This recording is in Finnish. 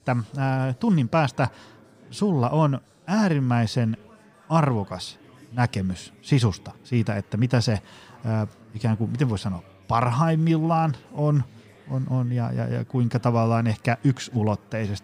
tunnin päästä sulla on äärimmäisen arvokas näkemys sisusta siitä, että mitä se ikään kuin, miten voisi sanoa, parhaimmillaan on, on, on ja, ja, ja kuinka tavallaan ehkä